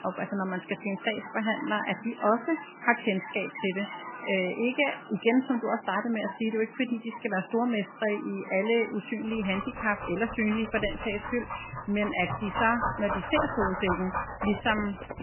og altså når man skal til en sagsbehandler, at de også har kendskab til det. Øh, ikke igen, som du også startede med at sige, det er jo ikke fordi, de skal være stormestre i alle usynlige handicap eller synlige for den sags skyld, men at de så, når de ser solsikken, ligesom.